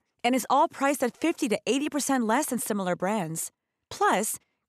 And it's all priced at 50 to 80% less than similar brands. Plus,